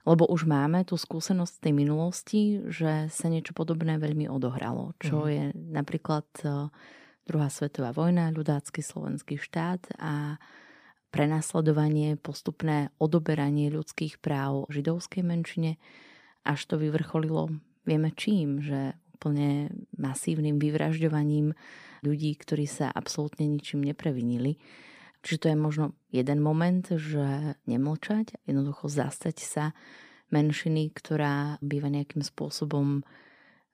Lebo už máme tú skúsenosť z tej minulosti, že sa niečo podobné veľmi odohralo, čo mm. je napríklad druhá svetová vojna, ľudácky slovenský štát a prenasledovanie, postupné odoberanie ľudských práv v židovskej menšine, až to vyvrcholilo, vieme čím, že úplne masívnym vyvražďovaním ľudí, ktorí sa absolútne ničím neprevinili. Čiže to je možno jeden moment, že nemlčať, jednoducho zastať sa menšiny, ktorá býva nejakým spôsobom